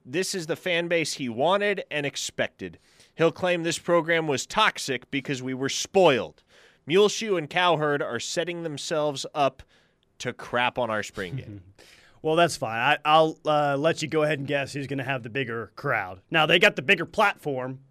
this is the fan base he wanted and expected. He'll claim this program was toxic because we were spoiled. Mule Shoe and Cowherd are setting themselves up to crap on our spring game. well, that's fine. I, I'll uh, let you go ahead and guess who's going to have the bigger crowd. Now they got the bigger platform.